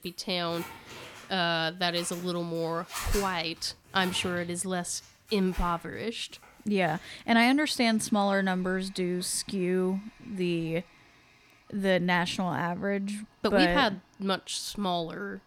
town, uh, that is a little more white, I'm sure it is less impoverished. Yeah. And I understand smaller numbers do skew the the national average, but, but we've had much smaller.